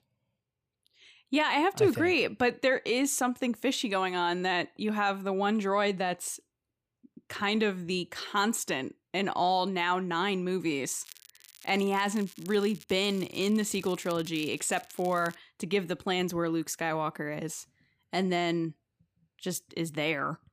yeah, I have to I agree. Think. But there is something fishy going on that you have the one droid that's kind of the constant in all now nine movies. And he hasn't really been in the sequel trilogy except for to give the plans where Luke Skywalker is. And then just is there.